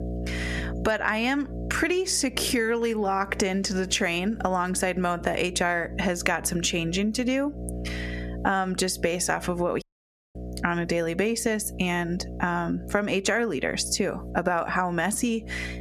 But I am pretty securely locked into the train alongside mode that HR has got some changing to do. Um, just based off of what we on a daily basis and um, from HR leaders too about how messy